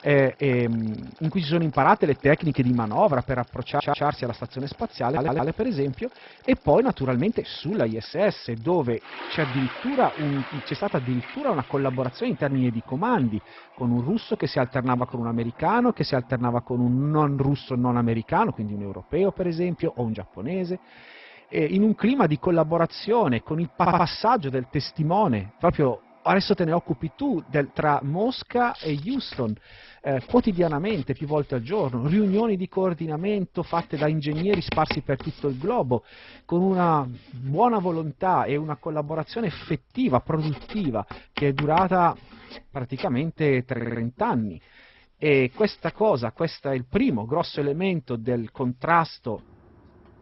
ehm, in cui si sono imparate le tecniche di manovra per approcciarsi alla stazione spaziale, per esempio, e poi, naturalmente, sulla ISS, dove c'è, un, c'è stata addirittura una collaborazione in termini di comandi con un russo che si alternava con un americano, che si alternava con un non russo non americano, quindi un europeo per esempio o un giapponese, eh, in un clima di collaborazione con il passaggio del testimone proprio adesso te ne occupi tu del, tra Mosca e Houston eh, quotidianamente più volte al giorno riunioni di coordinamento fatte da ingegneri sparsi per tutto il globo con una buona volontà e una collaborazione effettiva produttiva che è durata praticamente 30 anni e questa cosa questo è il primo grosso elemento del contrasto